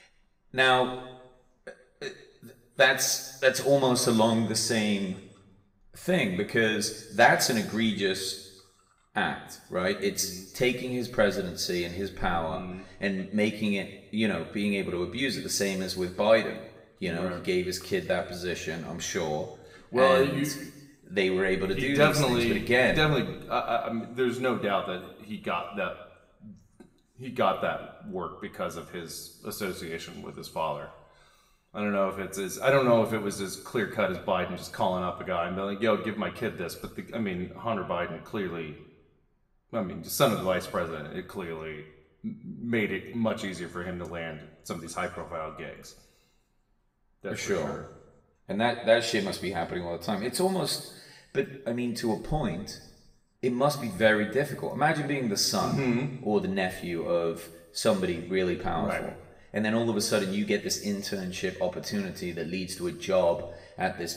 now that's that's almost along the same thing because that's an egregious act, right? It's mm-hmm. taking his presidency and his power mm-hmm. and making it you know being able to abuse it the same as with Biden. You know, right. he gave his kid that position. I'm sure. Well, and you, they were able to do definitely, these but again, he definitely. I, I mean, there's no doubt that he got that. He got that work because of his association with his father. I don't know if it's as. I don't know if it was as clear cut as Biden just calling up a guy and being like, "Yo, give my kid this." But the, I mean, Hunter Biden clearly. I mean, the son of the vice president. It clearly made it much easier for him to land some of these high profile gigs. That's for, for sure. sure. And that, that shit must be happening all the time. It's almost, but I mean, to a point, it must be very difficult. Imagine being the son mm-hmm. or the nephew of somebody really powerful. Right. And then all of a sudden you get this internship opportunity that leads to a job at this